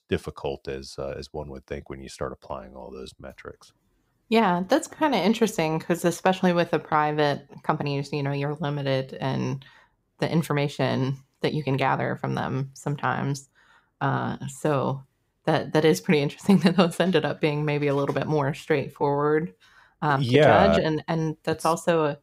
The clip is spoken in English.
difficult as uh, as one would think when you start applying all those metrics. Yeah, that's kind of interesting because especially with the private companies, you know, you're limited in the information that you can gather from them sometimes. Uh, so that that is pretty interesting that those ended up being maybe a little bit more straightforward um, to yeah. judge, and and that's it's... also